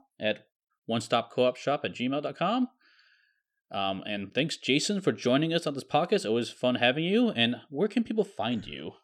at shop at gmail.com. Um, and thanks, Jason, for joining us on this podcast. It was fun having you. And where can people find you?